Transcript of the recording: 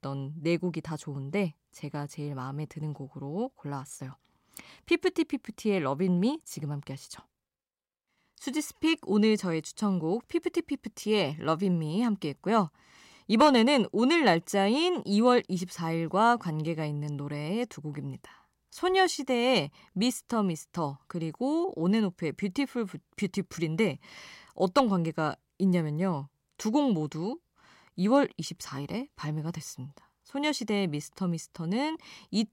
네곡이다 좋은데 제가 제일 마음에 드는 곡으로 골라왔어요 피프티 피프티의 러빈미 지금 함께하시죠 수지 스픽 오늘 저의 추천곡 피프티 피프티의 러빈미 함께했고요 이번에는 오늘 날짜인 2월 24일과 관계가 있는 노래의 두 곡입니다. 소녀시대의 미스터 미스터 그리고 온앤오프의 뷰티풀 뷰, 뷰티풀인데 어떤 관계가 있냐면요. 두곡 모두 2월 24일에 발매가 됐습니다. 소녀시대의 미스터 미스터는